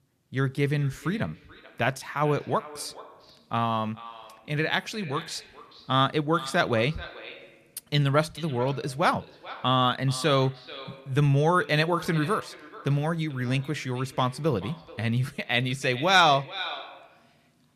you're given freedom. That's how it works. Um, and it actually works. Uh, it works that way in the rest of the world as well. Uh, and so, the more and it works in reverse the more you relinquish your responsibility and you and you say well